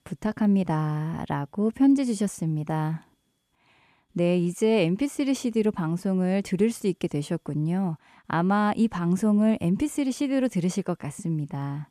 부탁합니다. 라고 편지 주셨습니다. 네, 이제 mp3 CD로 방송을 들을 수 있게 되셨군요. 아마 이 방송을 mp3 CD로 들으실 것 같습니다.